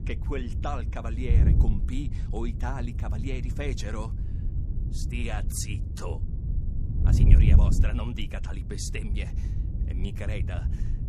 che quel tal cavaliere compì o i tali cavalieri fecero? Stia zitto! La signoria vostra non dica tali bestemmie, e mi creda